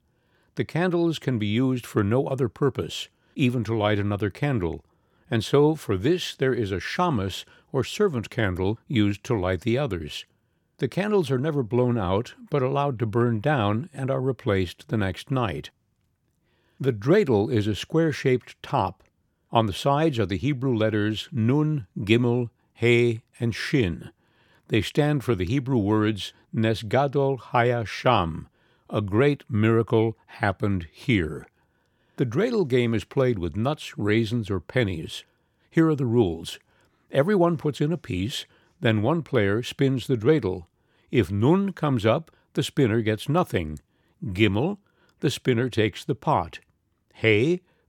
The candles can be used for no other purpose, even to light another candle, and so for this there is a shamus, or servant candle, used to light the others. The candles are never blown out, but allowed to burn down and are replaced the next night. The dreidel is a square shaped top. On the sides are the Hebrew letters Nun, Gimel, He, and Shin. They stand for the Hebrew words Nesgadol HaYa Sham, a great miracle happened here. The dreidel game is played with nuts, raisins, or pennies. Here are the rules. Everyone puts in a piece. Then one player spins the dreidel. If nun comes up, the spinner gets nothing. Gimel, the spinner takes the pot. He,